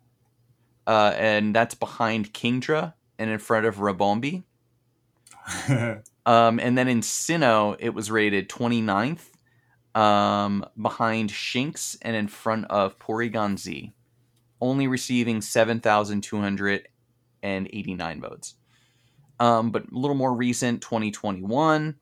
Uh, and that's behind Kingdra and in front of Rabombi. um, and then in Sinnoh, it was rated 29th um, behind Shinx and in front of Porygon Z, only receiving 7,289 votes. Um, but a little more recent, 2021,